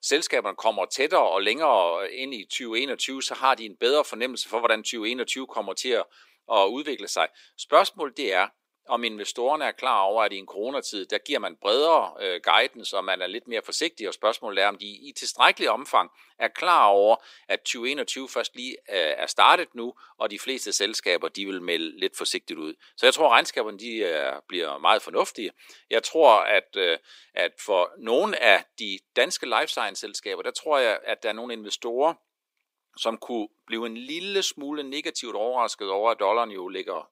selskaberne kommer tættere og længere ind i 2021 så har de en bedre fornemmelse for hvordan 2021 kommer til at udvikle sig. Spørgsmålet det er om investorerne er klar over, at i en coronatid, der giver man bredere øh, guidance, og man er lidt mere forsigtig, og spørgsmålet er, om de i tilstrækkelig omfang er klar over, at 2021 først lige øh, er startet nu, og de fleste selskaber, de vil melde lidt forsigtigt ud. Så jeg tror, at regnskaberne de, øh, bliver meget fornuftige. Jeg tror, at, øh, at for nogle af de danske life science-selskaber, der tror jeg, at der er nogle investorer, som kunne blive en lille smule negativt overrasket over, at dollaren jo ligger